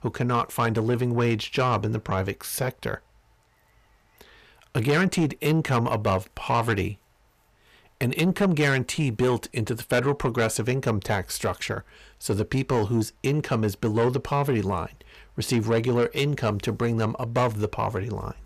who cannot find a living wage job in the private sector. A Guaranteed Income Above Poverty An income guarantee built into the federal progressive income tax structure so the people whose income is below the poverty line receive regular income to bring them above the poverty